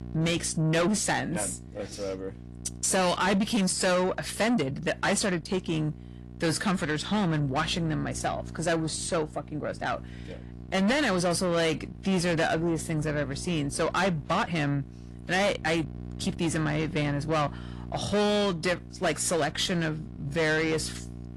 Makes no sense. None whatsoever. So I became so offended that I started taking those comforters home and washing them myself because I was so fucking grossed out. Yeah. And then I was also like, "These are the ugliest things I've ever seen." So I bought him, and I I keep these in my van as well—a whole di- like selection of various